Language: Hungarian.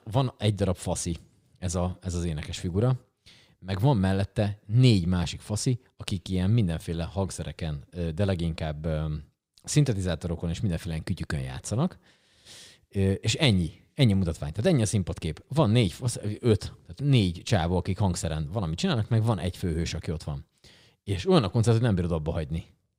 van egy darab faszi, ez, a, ez az énekes figura, meg van mellette négy másik faszi, akik ilyen mindenféle hangszereken, de leginkább ö, szintetizátorokon és mindenféle kütyükön játszanak. Ö, és ennyi ennyi mutatvány. Tehát ennyi a színpadkép. Van négy, öt, tehát négy csávó, akik hangszeren valamit csinálnak, meg van egy főhős, aki ott van. És olyan a koncert, hogy nem bírod abba hagyni.